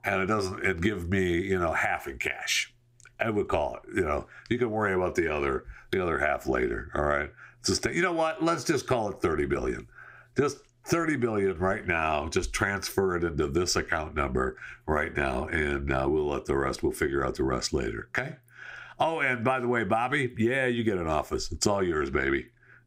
And it doesn't. It give me, you know, half in cash. I would call it. You know, you can worry about the other, the other half later. All right. Just so you know what? Let's just call it thirty billion. Just thirty billion right now. Just transfer it into this account number right now, and uh, we'll let the rest. We'll figure out the rest later. Okay. Oh, and by the way, Bobby. Yeah, you get an office. It's all yours, baby.